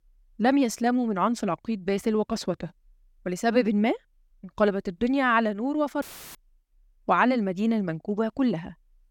لم يسلموا من عنف العقيد باسل وقسوته. ولسبب ما انقلبت الدنيا على نور وفريقه. وعلى المدينة المنكوبة كلها